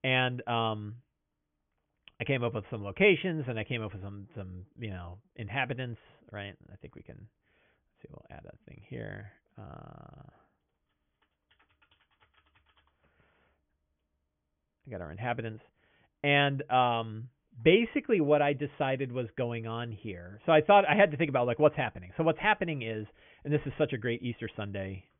And um, I came up with some locations and I came up with some some you know inhabitants, right? I think we can let us see we'll add a thing here. Uh, We got our inhabitants and um, basically what i decided was going on here so i thought i had to think about like what's happening so what's happening is and this is such a great easter sunday